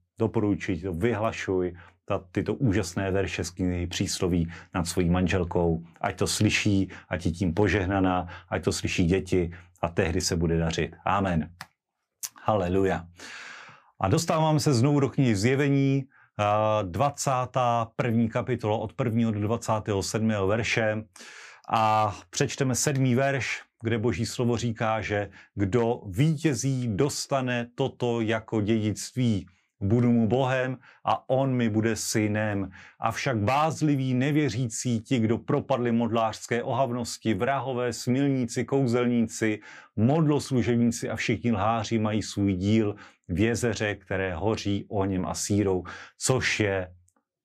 Doporučuji, to vyhlašuj ta, tyto úžasné verše s knihy přísloví nad svojí manželkou. Ať to slyší, ať je tím požehnaná, ať to slyší děti, a tehdy se bude dařit. Amen. Haleluja. A dostáváme se znovu do knihy Zjevení, 21. kapitola od 1. do 27. verše. A přečteme 7. verš, kde Boží slovo říká, že kdo vítězí, dostane toto jako dědictví. Budu mu Bohem a on mi bude synem. Avšak bázliví nevěřící, ti, kdo propadli modlářské ohavnosti, vrahové, smilníci, kouzelníci, modloslužebníci a všichni lháři mají svůj díl v jezeře, které hoří o něm a sírou, což je